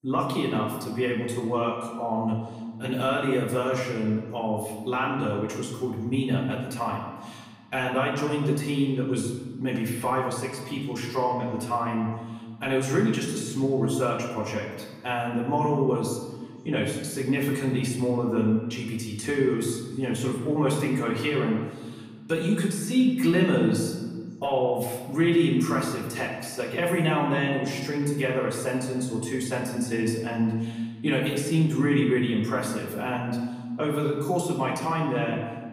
lucky enough to be able to work on an earlier version of lambda which was called mina at the time and i joined a team that was maybe five or six people strong at the time and it was really just a small research project and the model was you know significantly smaller than gpt2 it was you know sort of almost incoherent but you could see glimmers of really impressive text. Like every now and then, it would string together a sentence or two sentences. And, you know, it seemed really, really impressive. And over the course of my time there,